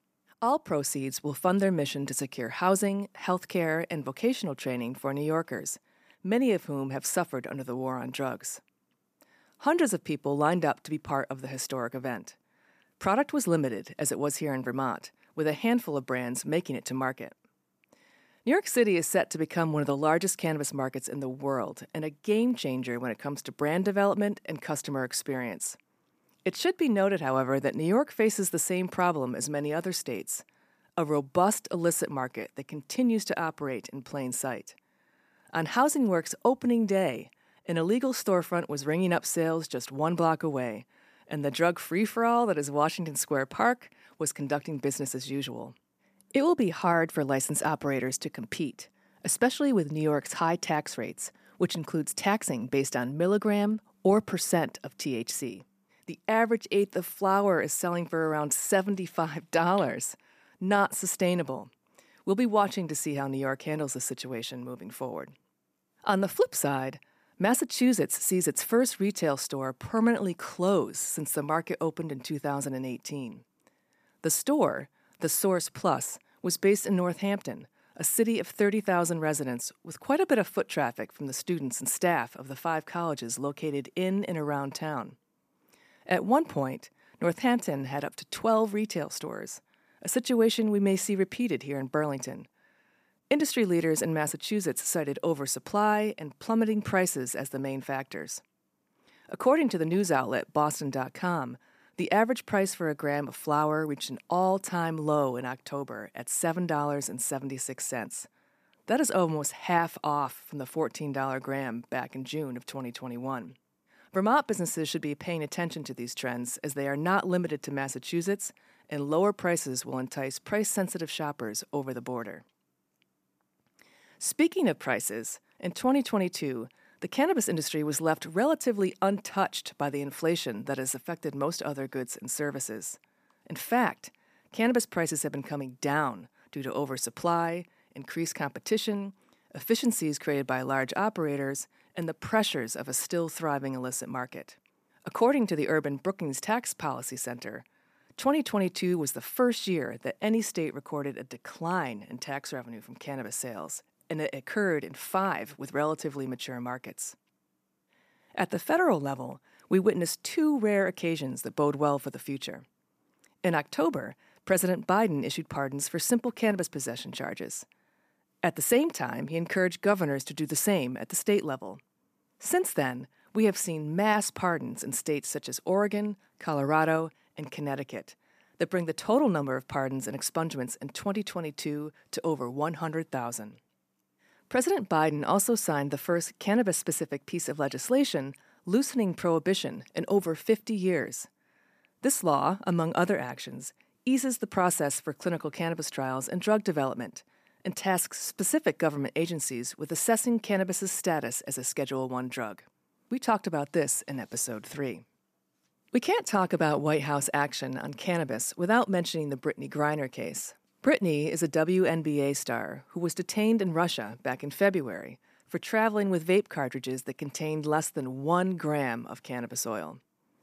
all proceeds will fund their mission to secure housing health care and vocational training for new yorkers many of whom have suffered under the war on drugs hundreds of people lined up to be part of the historic event product was limited as it was here in vermont with a handful of brands making it to market New York City is set to become one of the largest cannabis markets in the world and a game changer when it comes to brand development and customer experience. It should be noted, however, that New York faces the same problem as many other states a robust illicit market that continues to operate in plain sight. On Housing Work's opening day, an illegal storefront was ringing up sales just one block away, and the drug free for all that is Washington Square Park was conducting business as usual. It will be hard for licensed operators to compete, especially with New York's high tax rates, which includes taxing based on milligram or percent of THC. The average eighth of flour is selling for around $75. Not sustainable. We'll be watching to see how New York handles the situation moving forward. On the flip side, Massachusetts sees its first retail store permanently closed since the market opened in 2018. The store, the Source Plus was based in Northampton, a city of 30,000 residents with quite a bit of foot traffic from the students and staff of the five colleges located in and around town. At one point, Northampton had up to 12 retail stores, a situation we may see repeated here in Burlington. Industry leaders in Massachusetts cited oversupply and plummeting prices as the main factors. According to the news outlet Boston.com, the average price for a gram of flour reached an all time low in October at $7.76. That is almost half off from the $14 gram back in June of 2021. Vermont businesses should be paying attention to these trends as they are not limited to Massachusetts and lower prices will entice price sensitive shoppers over the border. Speaking of prices, in 2022, the cannabis industry was left relatively untouched by the inflation that has affected most other goods and services. In fact, cannabis prices have been coming down due to oversupply, increased competition, efficiencies created by large operators, and the pressures of a still thriving illicit market. According to the Urban Brookings Tax Policy Center, 2022 was the first year that any state recorded a decline in tax revenue from cannabis sales. And it occurred in five with relatively mature markets. At the federal level, we witnessed two rare occasions that bode well for the future. In October, President Biden issued pardons for simple cannabis possession charges. At the same time, he encouraged governors to do the same at the state level. Since then, we have seen mass pardons in states such as Oregon, Colorado, and Connecticut that bring the total number of pardons and expungements in 2022 to over 100,000. President Biden also signed the first cannabis specific piece of legislation, Loosening Prohibition, in over 50 years. This law, among other actions, eases the process for clinical cannabis trials and drug development and tasks specific government agencies with assessing cannabis' status as a Schedule I drug. We talked about this in Episode 3. We can't talk about White House action on cannabis without mentioning the Brittany Griner case. Brittany is a WNBA star who was detained in Russia back in February for traveling with vape cartridges that contained less than one gram of cannabis oil.